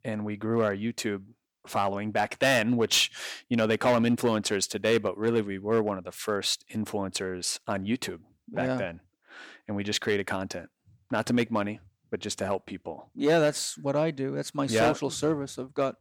and we grew our youtube following back then which you know they call them influencers today but really we were one of the first influencers on youtube back yeah. then and we just created content not to make money but just to help people yeah that's what i do that's my yeah. social service i've got